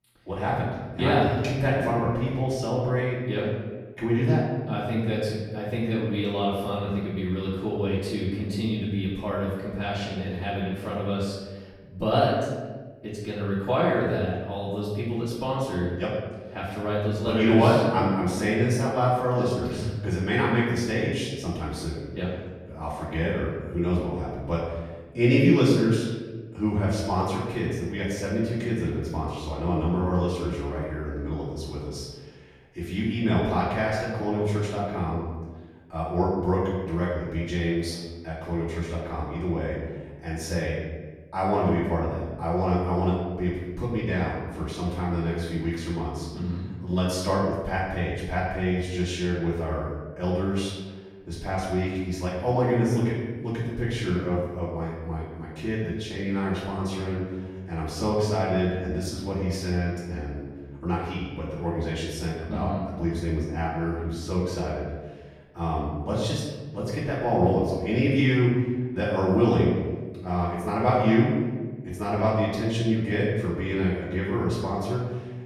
what happened yeah. and I, keep that in front of our people celebrate yeah. can we do that I think that's a I think that would be a lot of fun. I think it'd be a really cool way to continue to be a part of compassion and have it in front of us. But it's gonna require that all of those people that sponsored yep. have to write those letters. But you know what? I'm I'm saying this out loud for our listeners because it may not make the stage sometime soon. Yep. I'll forget or who knows what'll happen. But any of you listeners who have sponsored kids that we got seventy two kids that have been sponsored, so I know a number of our listeners are right here in the middle of this with us. If you email podcast at colonialchurch.com uh, or Brooke directly, bjames at colonialchurch.com, either way, and say I want to be a part of that, I want to, I want to be put me down for some time in the next few weeks or months, mm-hmm. let's start with Pat Page. Pat Page just shared with our elders this past week. He's like, "Oh my goodness, look at look at the picture of, of my my my kid that Shani and I are sponsoring," and I'm so excited. And this is what he sent and. Or not he, but the organization sent about. Mm-hmm. I believe his name was Abner. He was so excited. Um, let's just let's get that ball rolling. So any of you that are willing, uh, it's not about you. It's not about the attention you get for being a, a giver or a sponsor.